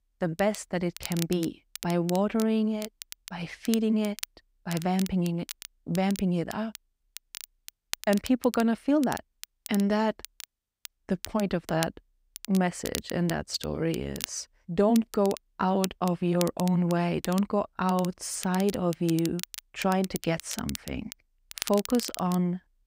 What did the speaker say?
the best that it can be by watering it, by feeding it, by vamping it, vamping it up and people are gonna feel that and that the point of that message and that story is don't go out of your own way don't go outside of you trying to get something focus on